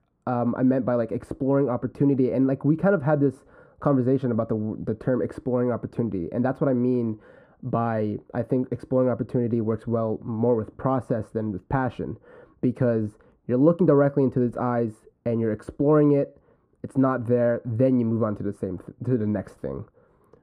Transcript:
um, I meant by like exploring opportunity. And like we kind of had this conversation about the, the term exploring opportunity. And that's what I mean by I think exploring opportunity works well more with process than with passion because you're looking directly into its eyes and you're exploring it it's not there then you move on to the same th- to the next thing